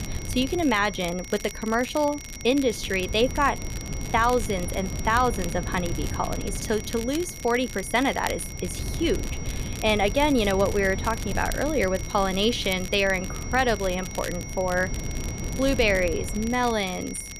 so you can imagine with the commercial industry they've got Thousands and thousands of honeybee colonies. So, to lose 40% of that is is huge. And again, you know, what we were talking about earlier with pollination, they are incredibly important for blueberries, melons,